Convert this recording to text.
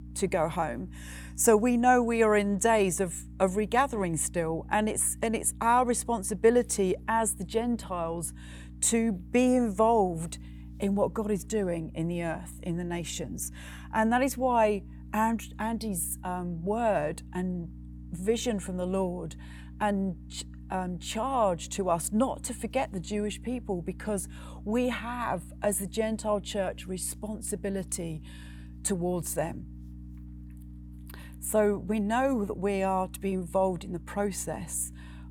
to go home. So we know we are in days of, of regathering still, and it's and it's our responsibility as the Gentiles to be involved in what God is doing in the earth, in the nations. And that is why and- Andy's um, word and vision from the Lord and ch- um, charge to us not to forget the Jewish people because we have as the Gentile church responsibility towards them. So we know that we are to be involved in the process